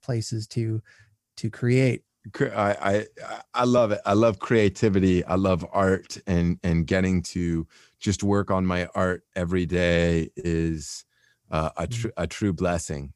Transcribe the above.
places to to create I, I, I, love it. I love creativity. I love art and, and getting to just work on my art every day is uh, a true, a true blessing,